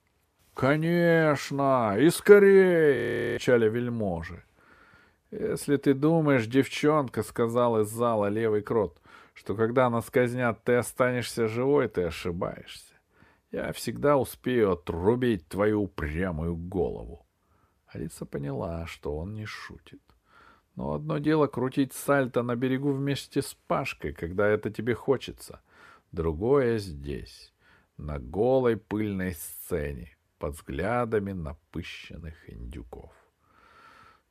Конечно! И скорей! закричали вельможи. Если ты думаешь, девчонка, сказал из зала левый крот, что когда нас казнят, ты останешься живой, ты ошибаешься. Я всегда успею отрубить твою упрямую голову. Алиса поняла, что он не шутит. Но одно дело крутить сальто на берегу вместе с Пашкой, когда это тебе хочется. Другое здесь на голой пыльной сцене, под взглядами напыщенных индюков.